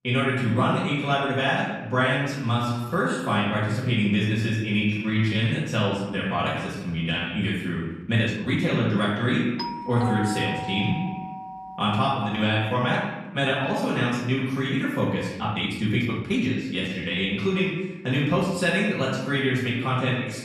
In order to run a collaborative ad, brands must first find participating businesses in each region that sells their products. This can be done either through Meta's retailer directory or through its sales team. On top of the new ad format, Meta also announced new creator focused updates to Facebook pages yesterday, including a new post setting that lets creators make content